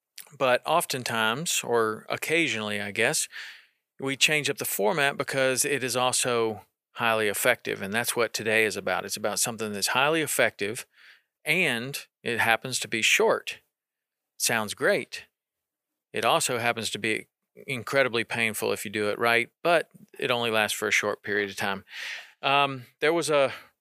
But oftentimes, or occasionally, I guess we change up the format because it is also Highly effective. And that's what today is about. It's about something that's highly effective and it happens to be short. Sounds great. It also happens to be incredibly painful if you do it right, but it only lasts for a short period of time. Um, there was a